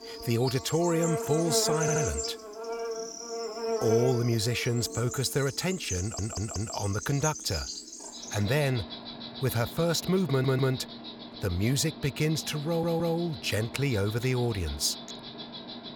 The auditorium falls silent. All the musicians focus their attention on the conductor, and then, with her first movement, the music begins to roll gently over the audience.